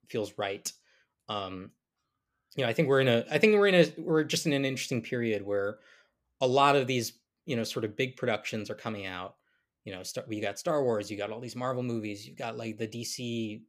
feels right um you know i think we're in a i think we're in a we're just in an interesting period where a lot of these you know, sort of big productions are coming out. You know, start we got Star Wars, you got all these Marvel movies, you've got like the DC